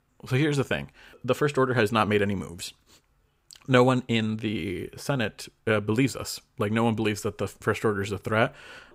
So here's the thing the First Order has not made any moves. No one in the Senate uh, believes us. Like, no one believes that the First Order is a threat,